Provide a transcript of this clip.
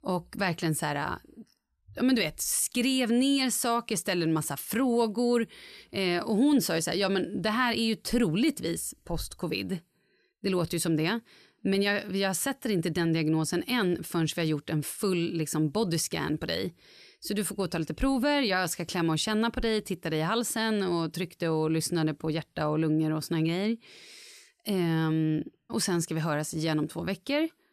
Och verkligen så här... Ja men du vet, skrev ner saker, ställde en massa frågor. Eh, och hon sa ju så här, ja men det här är ju troligtvis post-covid. Det låter ju som det. Men jag, jag sätter inte den diagnosen än förrän vi har gjort en full liksom, body scan på dig så Du får gå och ta lite prover. Jag ska klämma och känna på dig, titta dig i halsen och tryckte och lyssnade på hjärta och lungor. och såna grejer. Um, Och Sen ska vi höras igen om två veckor.